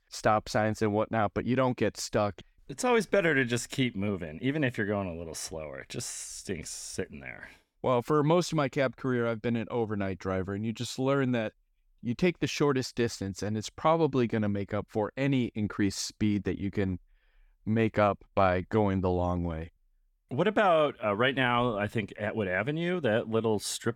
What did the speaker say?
stop signs and whatnot. But you don't get stuck. It's always better to just keep moving, even if you're going a little slower. It just stinks sitting there. Well, for most of my cab career, I've been an overnight driver, and you just learn that you take the shortest distance, and it's probably going to make up for any increased speed that you can make up by going the long way. What about uh, right now? I think Atwood Avenue, that little